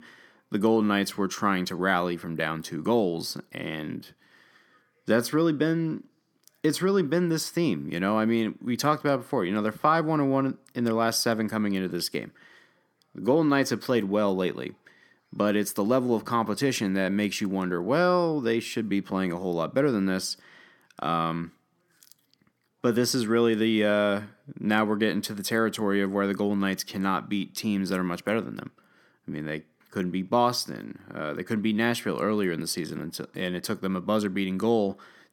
the Golden Knights were trying to rally from down two goals, and that's really been. It's really been this theme, you know. I mean, we talked about it before. You know, they're five one one in their last seven coming into this game. The Golden Knights have played well lately, but it's the level of competition that makes you wonder. Well, they should be playing a whole lot better than this. Um, but this is really the uh, now we're getting to the territory of where the Golden Knights cannot beat teams that are much better than them. I mean, they couldn't beat Boston. Uh, they couldn't beat Nashville earlier in the season, until, and it took them a buzzer-beating goal.